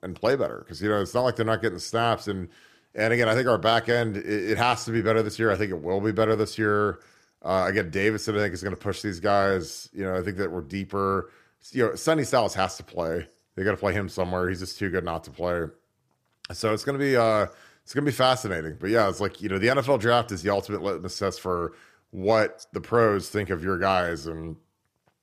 and play better. Cause, you know, it's not like they're not getting snaps. And and again, I think our back end it, it has to be better this year. I think it will be better this year. Uh, I get Davidson, I think, is gonna push these guys, you know, I think that we're deeper. You know, Sunny Salas has to play. They gotta play him somewhere. He's just too good not to play. So it's gonna be uh it's gonna be fascinating. But yeah, it's like, you know, the NFL draft is the ultimate litmus test for what the pros think of your guys. And